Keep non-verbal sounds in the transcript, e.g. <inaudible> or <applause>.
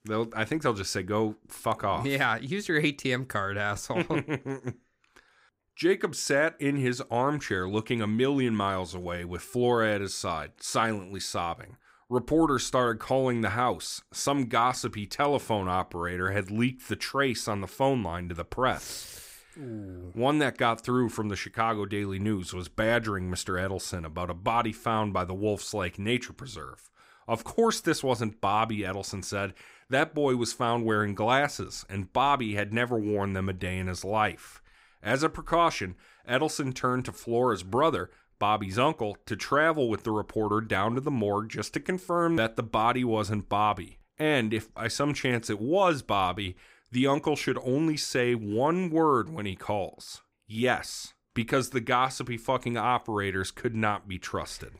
They'll, I think they'll just say, go fuck off. Yeah, use your ATM card, asshole. <laughs> <laughs> Jacob sat in his armchair looking a million miles away with Flora at his side, silently sobbing. Reporters started calling the house. Some gossipy telephone operator had leaked the trace on the phone line to the press. Ooh. One that got through from the Chicago Daily News was badgering Mr. Edelson about a body found by the Wolf's Lake Nature Preserve. Of course, this wasn't Bobby, Edelson said. That boy was found wearing glasses, and Bobby had never worn them a day in his life. As a precaution, Edelson turned to Flora's brother. Bobby's uncle to travel with the reporter down to the morgue just to confirm that the body wasn't Bobby. And if by some chance it was Bobby, the uncle should only say one word when he calls: "Yes," because the gossipy fucking operators could not be trusted.